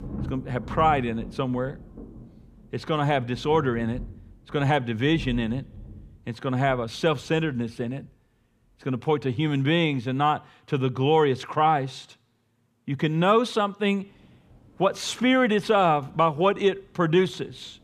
It's going to have pride in it somewhere. It's going to have disorder in it. It's going to have division in it. It's going to have a self centeredness in it. It's going to point to human beings and not to the glorious Christ. You can know something, what spirit it's of, by what it produces.